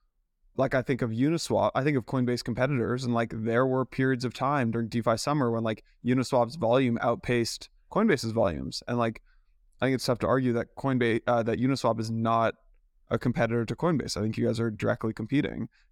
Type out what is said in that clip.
like I think of Uniswap, I think of Coinbase competitors, and like there were periods of time during DeFi summer when like Uniswap's volume outpaced Coinbase's volumes, and like I think it's tough to argue that Coinbase uh, that Uniswap is not a competitor to Coinbase. I think you guys are directly competing,